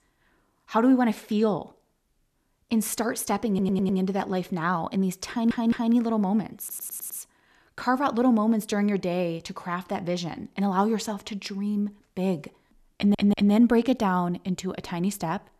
How do we want to feel? And start stepping into that life now in these tiny little moments. Carve out little moments during your day to craft that vision and allow yourself to dream big. And then break it down into a tiny step